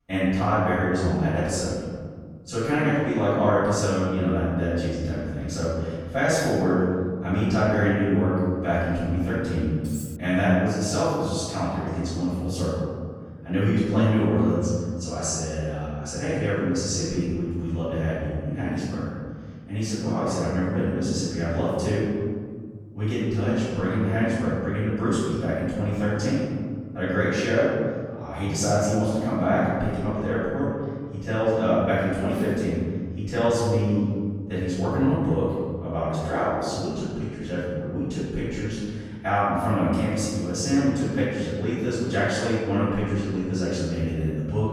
and Todd Berry was on that episode. So it kind of got to be like our episode, you know, that, that cheesy type of thing. So fast forward, I meet Todd Berry in New York back in 2013. And that was itself, it was just kind of like everything's going full circle. I knew he was playing New Orleans. So I said, uh, I said, hey, if you're ever in Mississippi, we'd, we'd love to have you in Hattiesburg. And he said, wow. He said, I've never been to Mississippi. I'd love to. We get in touch, bring him to Hattiesburg, bring him to Brewski's back in 2013. Had a great show. Uh, he decides he wants to come back. I pick him up at the airport. He tells, uh, back in 2015, he tells me that he's working on a book about his travels so we took pictures everywhere we took pictures out in front of a campus at usm we took pictures at letha's which actually one of the pictures at letha's actually made it into the book